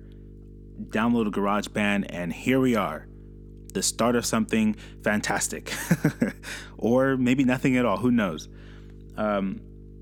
downloaded GarageBand, and here we are the start of something fantastic. or maybe nothing at all, who knows? Um,